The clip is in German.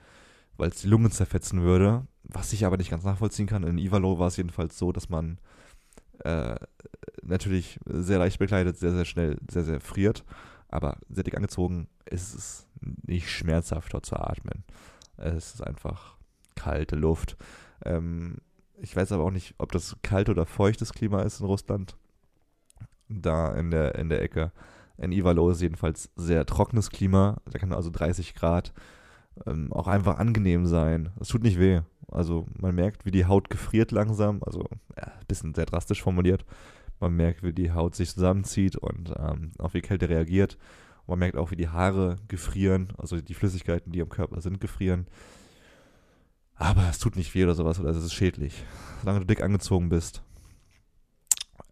weil es die Lungen zerfetzen würde. Was ich aber nicht ganz nachvollziehen kann, in Ivalo war es jedenfalls so, dass man äh, natürlich sehr leicht bekleidet, sehr, sehr schnell, sehr, sehr friert, aber sehr dick angezogen ist es nicht schmerzhafter zu atmen. Es ist einfach kalte Luft. Ähm, ich weiß aber auch nicht, ob das kalt oder feuchtes Klima ist in Russland. Da in der, in der Ecke. In Ivalo ist jedenfalls sehr trockenes Klima. Da kann also 30 Grad ähm, auch einfach angenehm sein. Es tut nicht weh. Also man merkt, wie die Haut gefriert langsam. Also ein ja, bisschen sehr drastisch formuliert. Man merkt, wie die Haut sich zusammenzieht und ähm, auf die Kälte reagiert. Und man merkt auch, wie die Haare gefrieren. Also die Flüssigkeiten, die am Körper sind, gefrieren. Aber es tut nicht weh oder sowas. Oder es ist schädlich. Solange du dick angezogen bist,